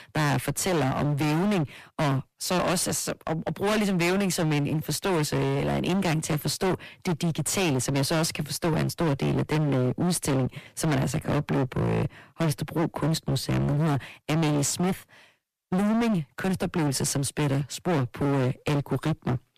der fortæller om vævning og så også altså, og, og bruger ligesom vævning som en, en forståelse eller en indgang til at forstå det digitale, som jeg så også kan forstå er en stor del af den øh, udstilling, som man altså kan opleve på øh, Holstebro Kunstmuseum. Den hedder Amelie Smith Looming kunstoplevelse, som spætter spor på øh, algoritmer.